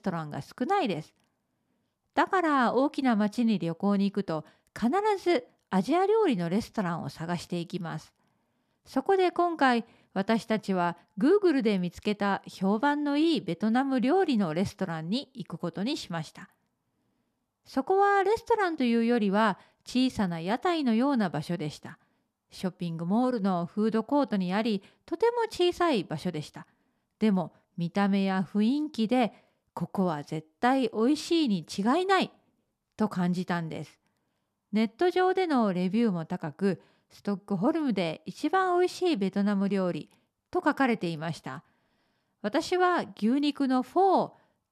トランが少ないです。だから大きな街に旅行に行くと必ずアジア料理のレストランを探していきます。そこで今回私たちは Google で見つけた評判のいいベトナム料理のレストランに行くことにしました。そこはレストランというよりは小さな屋台のような場所でした。ショッピングモールのフードコートにありとても小さい場所でした。でも見た目や雰囲気でここは絶対美味しいに違いないと感じたんです。ネット上でのレビューも高く、ストックホルムで一番美味しいベトナム料理と書かれていました。私は牛肉のフォ